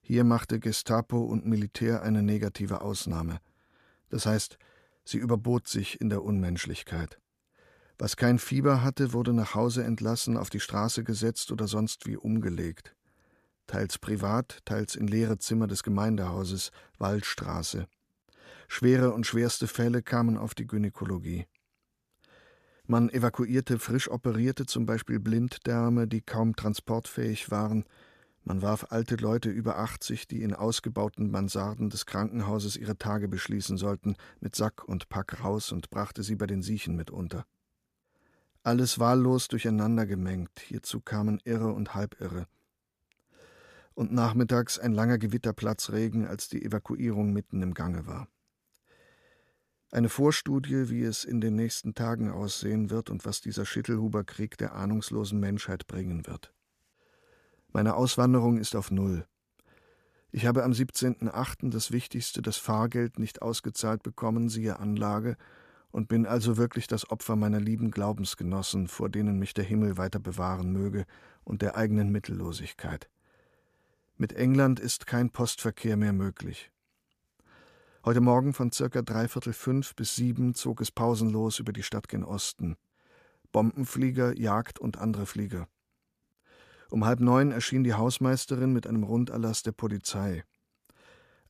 hier machte Gestapo und Militär eine negative Ausnahme. Das heißt, sie überbot sich in der Unmenschlichkeit. Was kein Fieber hatte, wurde nach Hause entlassen, auf die Straße gesetzt oder sonst wie umgelegt. Teils privat, teils in leere Zimmer des Gemeindehauses Waldstraße. Schwere und schwerste Fälle kamen auf die Gynäkologie. Man evakuierte frisch operierte zum Beispiel Blinddärme, die kaum transportfähig waren. Man warf alte Leute über achtzig, die in ausgebauten Mansarden des Krankenhauses ihre Tage beschließen sollten, mit Sack und Pack raus und brachte sie bei den Siechen mitunter. Alles wahllos durcheinander gemengt, hierzu kamen Irre und Halbirre. Und nachmittags ein langer Gewitterplatzregen, als die Evakuierung mitten im Gange war. Eine Vorstudie, wie es in den nächsten Tagen aussehen wird und was dieser Schittelhuberkrieg der ahnungslosen Menschheit bringen wird. Meine Auswanderung ist auf Null. Ich habe am 17.08. das Wichtigste, das Fahrgeld nicht ausgezahlt bekommen, siehe Anlage. Und bin also wirklich das Opfer meiner lieben Glaubensgenossen, vor denen mich der Himmel weiter bewahren möge und der eigenen Mittellosigkeit. Mit England ist kein Postverkehr mehr möglich. Heute Morgen von circa drei Viertel fünf bis sieben zog es pausenlos über die Stadt gen Osten. Bombenflieger, Jagd und andere Flieger. Um halb neun erschien die Hausmeisterin mit einem Runderlass der Polizei.